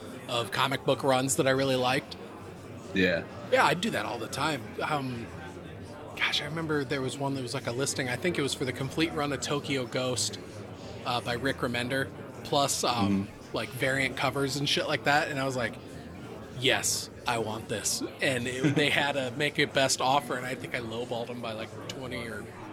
of comic book runs that I really liked. Yeah. Yeah, I'd do that all the time. Um gosh, I remember there was one that was like a listing. I think it was for the complete run of Tokyo Ghost uh by Rick Remender plus um mm-hmm. like variant covers and shit like that and I was like yes i want this and it, they had a make it best offer and i think i lowballed them by like 20 or